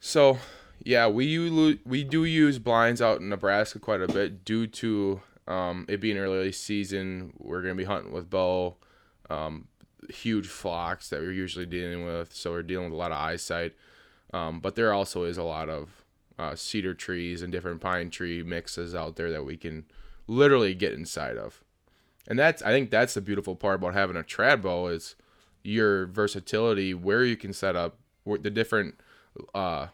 so yeah we we do use blinds out in nebraska quite a bit due to um it being early season we're gonna be hunting with bow um huge flocks that we're usually dealing with so we're dealing with a lot of eyesight um, but there also is a lot of uh, cedar trees and different pine tree mixes out there that we can literally get inside of and that's i think that's the beautiful part about having a trad bow is your versatility where you can set up the different uh,